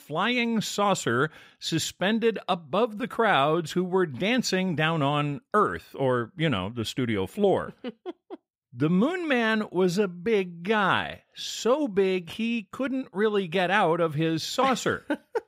flying saucer suspended above the crowds who were dancing down on Earth, or, you know, the studio floor. the moon man was a big guy so big he couldn't really get out of his saucer